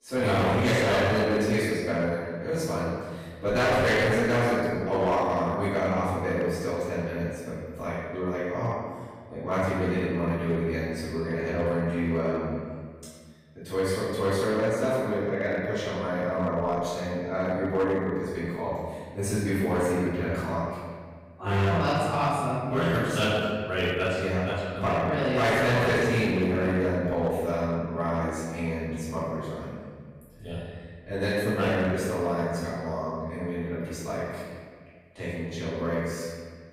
So anyway, uh, he we got saw. to that, and then matthias was gunner. It was fun, but that yeah. was great. And it was that was a, a walk on, and we got off of it. It was still ten minutes, but like we were like, oh, like Mati really didn't want to do it again, so we we're gonna head over and do um the Toy Story, Toy Story Land stuff. And we I got a push on my on my watch saying uh your boarding group is being called. This is before it's even ten o'clock. Wow, mm. that's awesome. Yeah. group seven is great. That's, yeah. that's really By 10.15, really we had already done both um, Rise and Smuggler's Run. Yeah. And then from there, I... just the lines got long, and we ended up just like taking chill breaks,